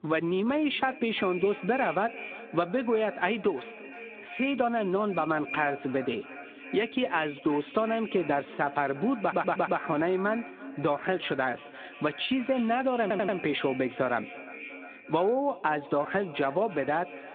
و نیمه شب پیشان دوست برود و بگوید ای دوست سه دانه نان به من قرض بده یکی از دوستانم که در سفر بود به خانه من داخل شده است و چیز ندارم پیشو بگذارم و او از داخل جواب بدد